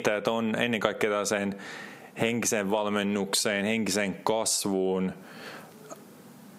että on ennen kaikkea tällaiseen henkiseen valmennukseen, henkiseen kasvuun